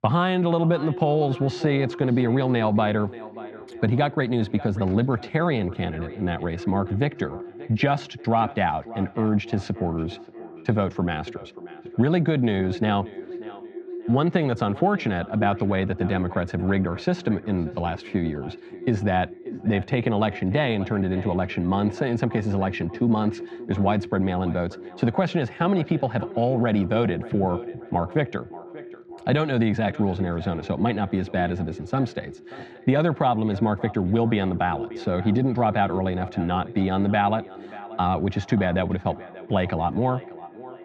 behind a little bit in the polls. We'll see. It's going to be a real nail biter. But he got great news because the libertarian candidate in that race, Mark Victor, just dropped out and urged his supporters. To vote for Masters. Really good news. Now, one thing that's unfortunate about the way that the Democrats have rigged our system in the last few years is that they've taken election day and turned it into election months, in some cases, election two months. There's widespread mail in votes. So the question is how many people have already voted for Mark Victor? I don't know the exact rules in Arizona, so it might not be as bad as it is in some states. The other problem is Mark Victor will be on the ballot. So he didn't drop out early enough to not be on the ballot, uh, which is too bad. That would have helped Blake a lot more.